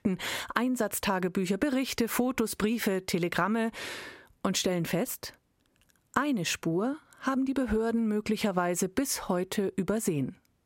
Einsatztagebücher, Berichte, Fotos, Briefe, Telegramme und stellen fest: Eine Spur haben die Behörden möglicherweise bis heute übersehen.